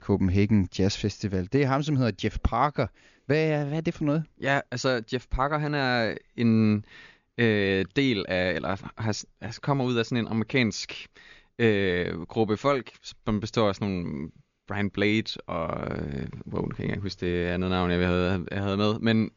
Copenhagen Jazz Festival, det er ham, som hedder Jeff Parker. Hvad er, hvad er det for noget? Ja, altså Jeff Parker, han er en øh, del af, eller han kommer ud af sådan en amerikansk øh, gruppe folk, som består af sådan nogle Brian Blade og... Jeg wow, kan ikke huske det andet navn, jeg havde, havde med, men